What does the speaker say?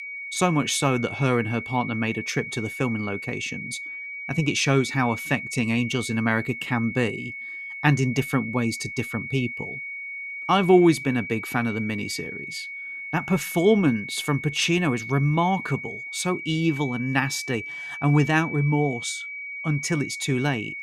so much so that her and her partner made a trip to the filming locations. I think it shows how affecting Angels in America can be and in different ways to different people. I've always been a big fan of the miniseries. That performance from Pacino is remarkable, so evil and nasty and without remorse until it's too late.